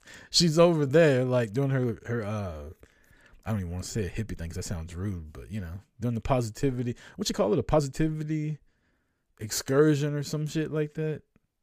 she's over there like doing her her uh I don't even want to say a hippie thing because that sounds rude, but you know, doing the positivity, what you call it, a positivity excursion or some shit like that?